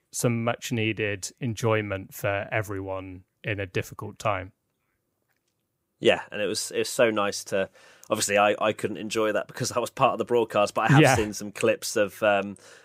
some much needed enjoyment for everyone in a difficult time yeah, and it was it was so nice to obviously I, I couldn't enjoy that because I was part of the broadcast, but I have yeah. seen some clips of um,